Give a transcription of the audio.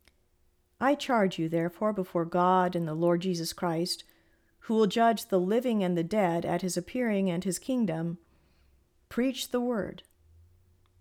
i charge you therefore before god and the lord jesus christ who will judge the living and the dead at his appearing and his kingdom preach the word